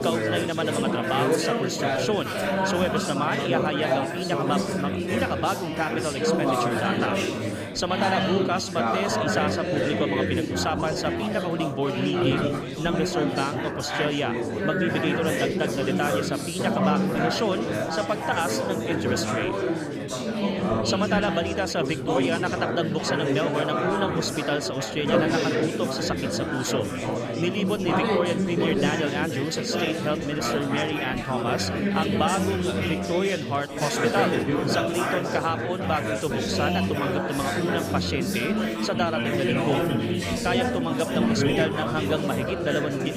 kaugnay naman ng mga trabaho sa konstruksyon. Sa so, Webes naman, iahayag ang pinakabagong pinaka capital expenditure data. Samatala bukas, Martes, isa sa publiko ang mga pinag-usapan sa pinakahuling board meeting ng Reserve Bank of Australia. Magbibigay ito ng dagdag na detalye sa pinakamagong desisyon sa pagtaas ng interest rate. Samantala, balita sa Victoria, nakatakdang buksan ng Melbourne ang unang ospital sa Australia na nakatutok sa sakit sa puso. Nilibot ni Victorian Premier Daniel Andrews at State Health Minister Mary Ann Thomas ang bagong Victorian Heart Hospital sa Clayton kahapon bago ito buksan at tumanggap ng mga unang pasyente sa darating na linggo kayang tumanggap ng ospital ng hanggang mahigit